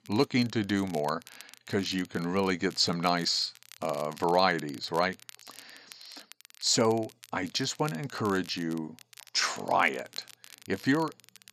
Looking to do more, because you can really get some nice uh, varieties, right? So I just want to encourage you. Try it. If you